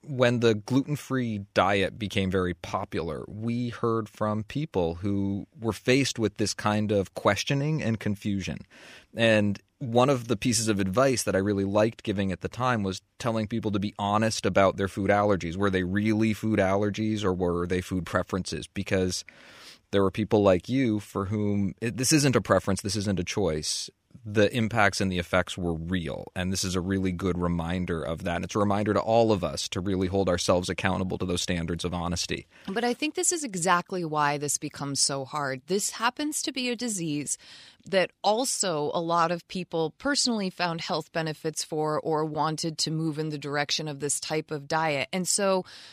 when the gluten free diet became very popular, we heard from people who were faced with this kind of questioning and confusion and one of the pieces of advice that I really liked giving at the time was telling people to be honest about their food allergies. Were they really food allergies or were they food preferences because there were people like you for whom it, this isn't a preference, this isn't a choice. The impacts and the effects were real. And this is a really good reminder of that. And it's a reminder to all of us to really hold ourselves accountable to those standards of honesty. But I think this is exactly why this becomes so hard. This happens to be a disease that also a lot of people personally found health benefits for or wanted to move in the direction of this type of diet. And so